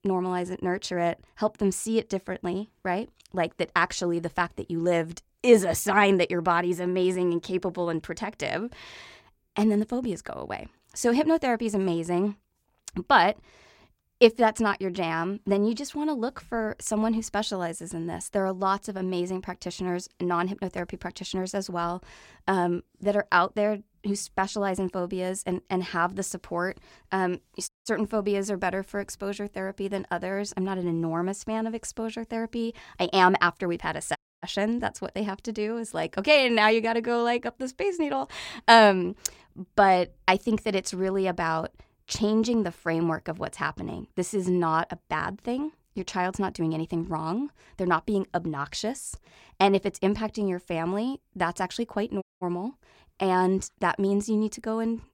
normalize it nurture it help them see it differently right like that actually the fact that you lived is a sign that your body's amazing and capable and protective and then the phobias go away so hypnotherapy is amazing but if that's not your jam, then you just want to look for someone who specializes in this. There are lots of amazing practitioners, non-hypnotherapy practitioners as well, um, that are out there who specialize in phobias and and have the support. Um, certain phobias are better for exposure therapy than others. I'm not an enormous fan of exposure therapy. I am after we've had a session. That's what they have to do. Is like, okay, now you got to go like up the space needle. Um, but I think that it's really about. Changing the framework of what's happening. This is not a bad thing. Your child's not doing anything wrong. They're not being obnoxious. And if it's impacting your family, that's actually quite normal. And that means you need to go and